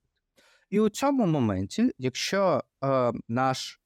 І у цьому моменті, якщо е, наш